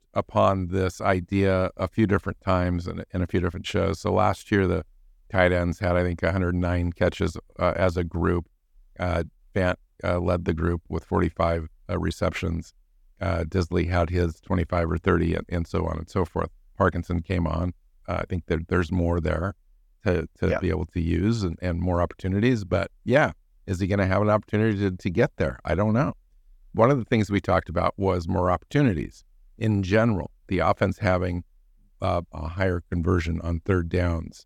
upon this idea a few different times and in, in a few different shows. So last year, the tight ends had, I think 109 catches, uh, as a group, uh, Bant, uh, led the group with 45 uh, receptions. Uh, Disley had his 25 or 30, and, and so on and so forth. Parkinson came on. Uh, I think that there, there's more there to, to yeah. be able to use and, and more opportunities. But yeah, is he going to have an opportunity to, to get there? I don't know. One of the things we talked about was more opportunities in general, the offense having uh, a higher conversion on third downs,